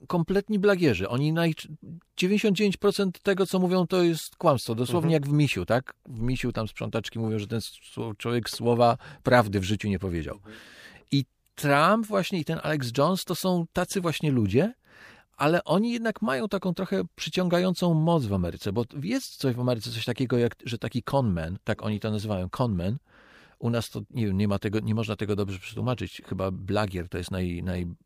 kompletni blagierzy. Oni na 99% tego co mówią to jest kłamstwo. Dosłownie mhm. jak w Misiu, tak? W Misiu tam sprzątaczki mówią, że ten człowiek słowa prawdy w życiu nie powiedział. I Trump właśnie i ten Alex Jones to są tacy właśnie ludzie ale oni jednak mają taką trochę przyciągającą moc w Ameryce, bo jest coś w Ameryce, coś takiego, jak, że taki conman, tak oni to nazywają, conman, u nas to nie, wiem, nie, ma tego, nie można tego dobrze przetłumaczyć, chyba blagier to jest naj, naj,